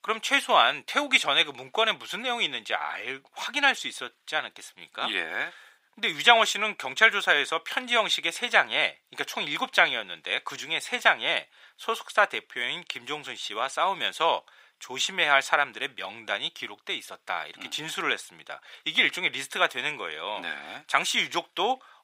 최소한 태우기 전에 그 문건에 무슨 내용이 있는지 아예 확인할 수 있었지 않았겠습니까? 예. 그런데 유장우 씨는 경찰 조사에서 편지 형식의 세 장에, 그러니까 총 일곱 장이었는데 그 중에 세 장에 소속사 대표인 김종순 씨와 싸우면서. 조심해야 할 사람들의 명단이 기록돼 있었다. 이렇게 진술을 음. 했습니다. 이게 일종의 리스트가 되는 거예요. 네. 장씨 유족도